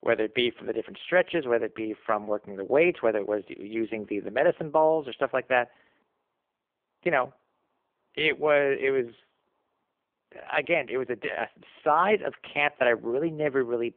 whether it be from the different stretches, whether it be from working the weights, whether it was using the, the medicine balls or stuff like that. You know, it was it was again, it was a, a side of camp that I really never really